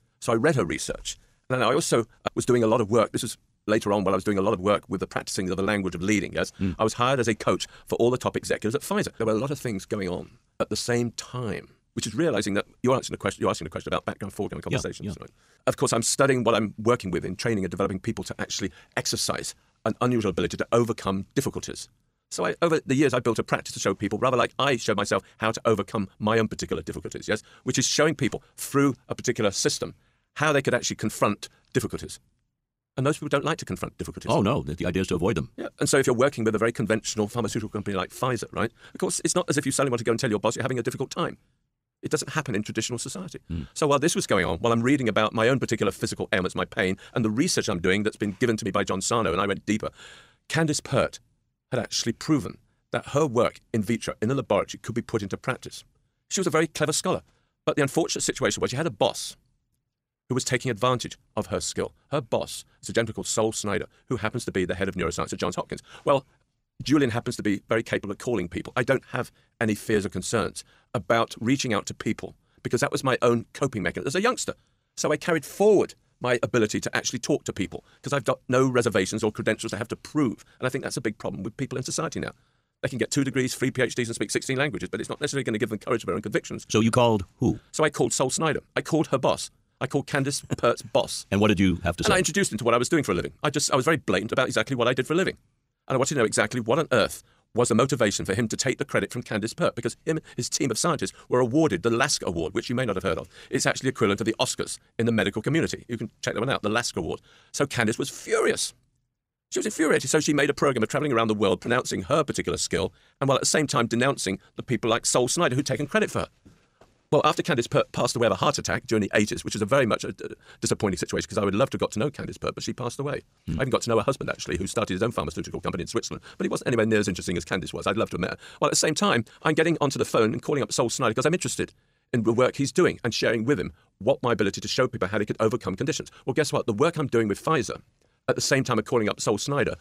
So I read her research. And then I also uh, was doing a lot of work. This is later on while I was doing a lot of work with the practicing of the language of leading, yes? Mm. I was hired as a coach for all the top executives at Pfizer. There were a lot of things going on at the same time, which is realizing that. You're asking, the question, you're asking the question about background, foreground conversations. Yeah, yeah. Right? Of course, I'm studying what I'm working with in training and developing people to actually exercise an unusual ability to overcome difficulties. So, I over the years, I built a practice to show people rather like I showed myself how to overcome my own particular difficulties, yes, which is showing people through a particular system. How they could actually confront difficulties. And most people don't like to confront difficulties. Oh, no, the, the idea is to avoid them. Yeah. And so if you're working with a very conventional pharmaceutical company like Pfizer, right? Of course, it's not as if you suddenly want to go and tell your boss you're having a difficult time. It doesn't happen in traditional society. Mm. So while this was going on, while I'm reading about my own particular physical ailments, my pain, and the research I'm doing that's been given to me by John Sarno, and I went deeper, Candice Pert had actually proven that her work in vitro in a laboratory could be put into practice. She was a very clever scholar. But the unfortunate situation was she had a boss. Who was taking advantage of her skill? Her boss is a gentleman called Sol Snyder, who happens to be the head of neuroscience at Johns Hopkins. Well, Julian happens to be very capable at calling people. I don't have any fears or concerns about reaching out to people because that was my own coping mechanism as a youngster. So I carried forward my ability to actually talk to people. Because I've got no reservations or credentials to have to prove, and I think that's a big problem with people in society now. They can get two degrees, three PhDs, and speak 16 languages, but it's not necessarily going to give them courage of their own convictions. So you called who? So I called Sol Snyder. I called her boss. I called Candice Pert's boss. And what did you have to and say? And I introduced him to what I was doing for a living. I just I was very blatant about exactly what I did for a living and i want you to know exactly what on earth was the motivation for him to take the credit from candice pert because him and his team of scientists were awarded the lask award which you may not have heard of it's actually equivalent of the oscars in the medical community you can check that one out the lask award so candice was furious she was infuriated so she made a program of traveling around the world pronouncing her particular skill and while at the same time denouncing the people like sol snyder who'd taken credit for her well after candice passed away of a heart attack during the 80s which is a very much a disappointing situation because i would love to have got to know candice but she passed away I even got to know a husband actually who started his own pharmaceutical company in Switzerland, but he wasn't anywhere near as interesting as Candice was. I'd love to have met Well, at the same time, I'm getting onto the phone and calling up Sol Snyder because I'm interested in the work he's doing and sharing with him what my ability to show people how they could overcome conditions. Well, guess what? The work I'm doing with Pfizer at the same time of calling up Sol Snyder